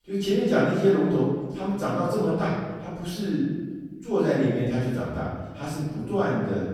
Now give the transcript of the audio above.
就前面讲那些龙头，他们长到这么大，它不是。坐在那边，他就长大。他是不断的